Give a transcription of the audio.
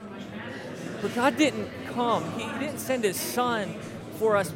But God didn't come, He didn't send His Son for us